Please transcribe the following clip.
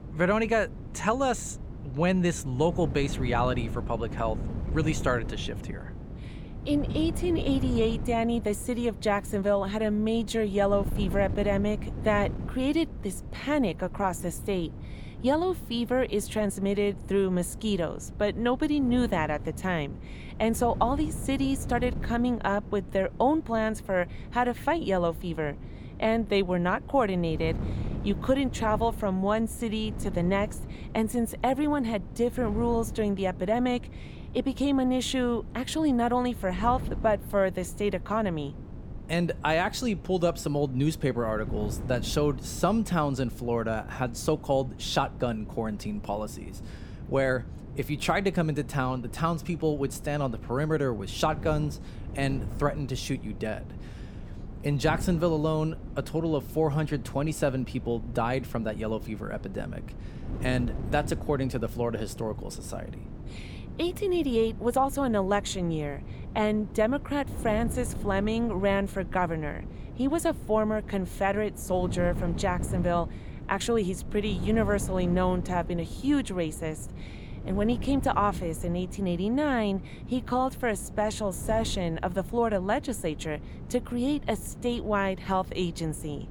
Veronica, tell us when this local based reality for public health really started to shift here. In 1888, Danny, the city of Jacksonville had a major yellow fever epidemic that created this panic across the state. Yellow fever is transmitted through mosquitoes, but nobody knew that at the time. And so all these cities started coming up with their own plans for how to fight yellow fever. And they were not coordinated. You couldn't travel from one city to the next. And since everyone had different rules during the epidemic, it became an issue actually not only for health, but for the state economy. And I actually pulled up some old newspaper articles that showed some towns in Florida had so called shotgun quarantine policies, where if you tried to come into town, the townspeople would stand on the perimeter with shotguns and threaten to shoot you dead. In Jacksonville alone, a total of 427 people died from that yellow fever epidemic. And that's according to the Florida Historical Society. 1888 was also an election year, and Democrat Francis Fleming ran for governor. He was a former Confederate soldier from Jacksonville. Actually, he's pretty universally known to have been a huge racist. And when he came to office in 1889, he called for a special session of the Florida legislature to create a statewide health agency.